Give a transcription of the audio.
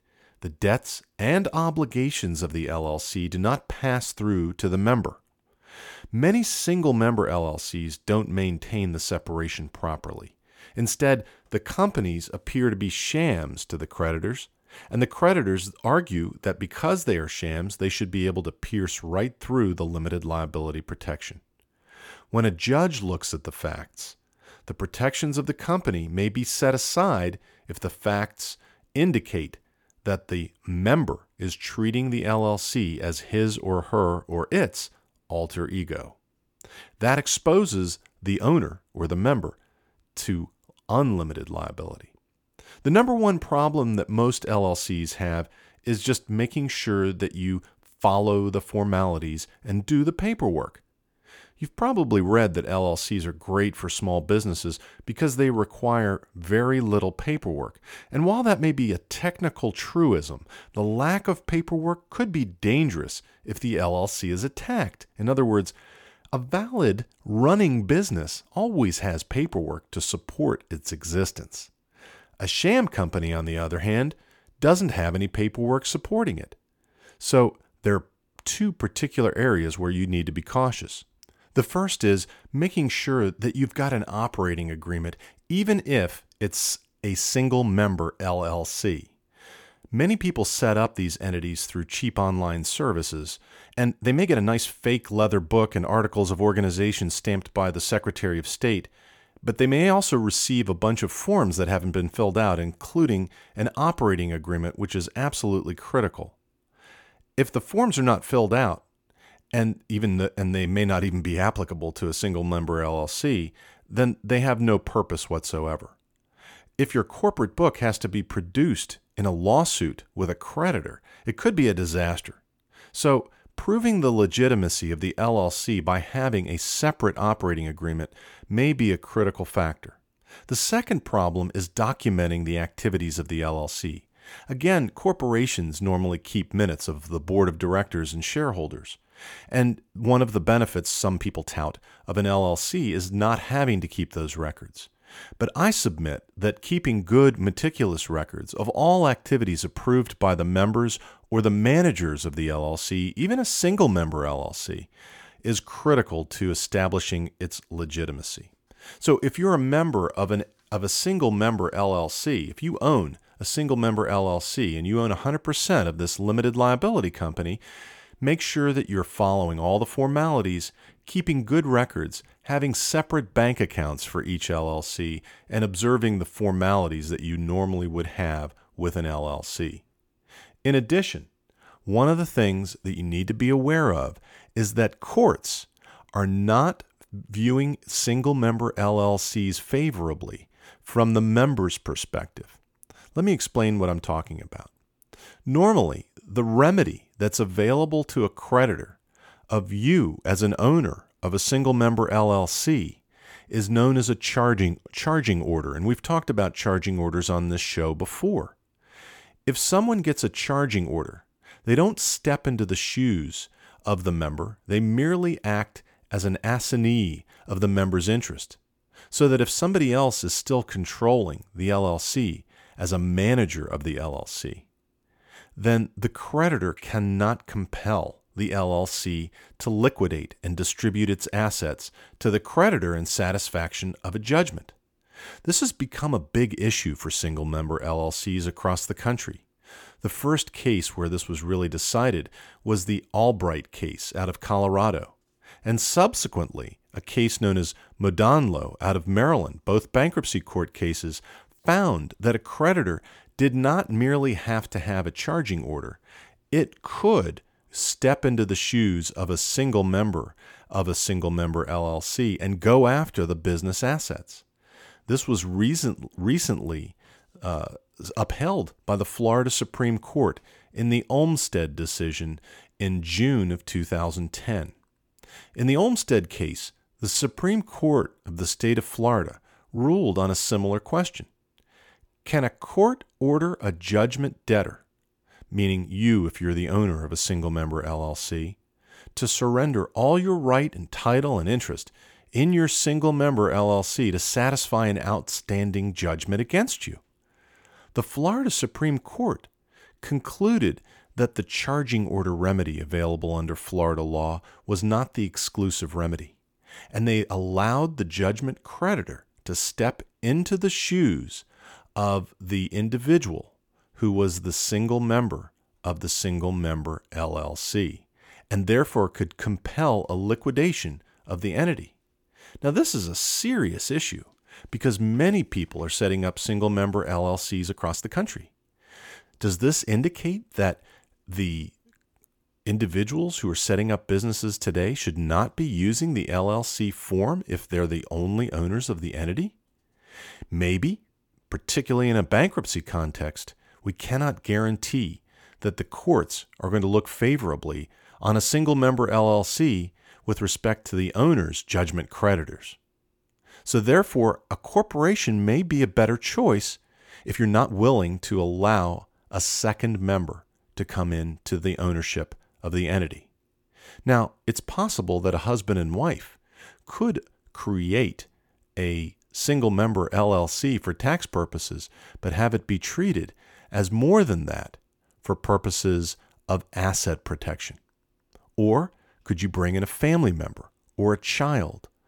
the debts and obligations of the LLC do not pass through to the member. Many single member LLCs don't maintain the separation properly. Instead, the companies appear to be shams to the creditors, and the creditors argue that because they are shams, they should be able to pierce right through the limited liability protection. When a judge looks at the facts, the protections of the company may be set aside if the facts indicate that the member is treating the LLC as his or her or its alter ego. That exposes the owner or the member to Unlimited liability. The number one problem that most LLCs have is just making sure that you follow the formalities and do the paperwork. You've probably read that LLCs are great for small businesses because they require very little paperwork. And while that may be a technical truism, the lack of paperwork could be dangerous if the LLC is attacked. In other words, a valid running business always has paperwork to support its existence. A sham company, on the other hand, doesn't have any paperwork supporting it. So, there are two particular areas where you need to be cautious. The first is making sure that you've got an operating agreement, even if it's a single member LLC. Many people set up these entities through cheap online services, and they may get a nice fake leather book and articles of organization stamped by the Secretary of State. But they may also receive a bunch of forms that haven't been filled out, including an operating agreement, which is absolutely critical. If the forms are not filled out, and even the, and they may not even be applicable to a single-member LLC, then they have no purpose whatsoever. If your corporate book has to be produced. In a lawsuit with a creditor, it could be a disaster. So, proving the legitimacy of the LLC by having a separate operating agreement may be a critical factor. The second problem is documenting the activities of the LLC. Again, corporations normally keep minutes of the board of directors and shareholders. And one of the benefits, some people tout, of an LLC is not having to keep those records. But I submit that keeping good meticulous records of all activities approved by the members or the managers of the LLC, even a single member LLC, is critical to establishing its legitimacy. So if you're a member of, an, of a single member LLC, if you own a single member LLC and you own 100% of this limited liability company, make sure that you're following all the formalities, keeping good records, Having separate bank accounts for each LLC and observing the formalities that you normally would have with an LLC. In addition, one of the things that you need to be aware of is that courts are not viewing single member LLCs favorably from the member's perspective. Let me explain what I'm talking about. Normally, the remedy that's available to a creditor of you as an owner of a single member llc is known as a charging charging order and we've talked about charging orders on this show before if someone gets a charging order they don't step into the shoes of the member they merely act as an assignee of the member's interest so that if somebody else is still controlling the llc as a manager of the llc then the creditor cannot compel the LLC to liquidate and distribute its assets to the creditor in satisfaction of a judgment this has become a big issue for single member LLCs across the country the first case where this was really decided was the albright case out of colorado and subsequently a case known as Modonlo out of maryland both bankruptcy court cases found that a creditor did not merely have to have a charging order it could Step into the shoes of a single member of a single member LLC and go after the business assets. This was recent, recently uh, upheld by the Florida Supreme Court in the Olmsted decision in June of 2010. In the Olmsted case, the Supreme Court of the state of Florida ruled on a similar question Can a court order a judgment debtor? Meaning, you, if you're the owner of a single member LLC, to surrender all your right and title and interest in your single member LLC to satisfy an outstanding judgment against you. The Florida Supreme Court concluded that the charging order remedy available under Florida law was not the exclusive remedy, and they allowed the judgment creditor to step into the shoes of the individual who was the single member. Of the single member LLC and therefore could compel a liquidation of the entity. Now, this is a serious issue because many people are setting up single member LLCs across the country. Does this indicate that the individuals who are setting up businesses today should not be using the LLC form if they're the only owners of the entity? Maybe, particularly in a bankruptcy context, we cannot guarantee that the courts are going to look favorably on a single member llc with respect to the owner's judgment creditors. So therefore a corporation may be a better choice if you're not willing to allow a second member to come in to the ownership of the entity. Now, it's possible that a husband and wife could create a single member llc for tax purposes but have it be treated as more than that. For purposes of asset protection? Or could you bring in a family member or a child